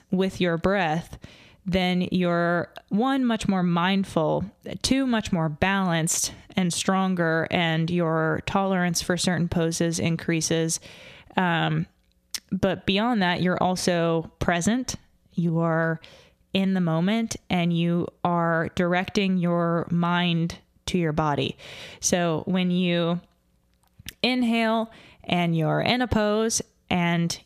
with your breath, then you're one much more mindful, two much more balanced and stronger, and your tolerance for certain poses increases. Um, but beyond that, you're also present, you are in the moment, and you are directing your mind to your body. So when you Inhale and you're in a pose, and